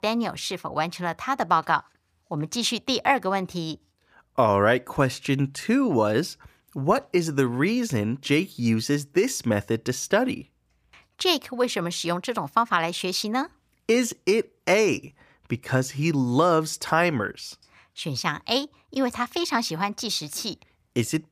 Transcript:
Daniel 是否完成了他的報告,我們繼續第二個問題. All right, question 2 was, what is the reason Jake uses this method to study? Jake 為什麼使用這種方法來學習呢? Is it A because he loves timers. 選項 A, 因為他非常喜歡計時器. Is it